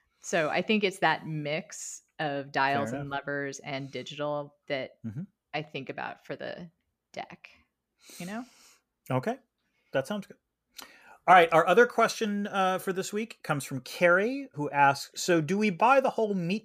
So I think it's that mix of dials and levers and digital that mm-hmm. I think about for the deck. You know. Okay, that sounds good. All right, our other question uh, for this week comes from Carrie, who asks: So, do we buy the whole meat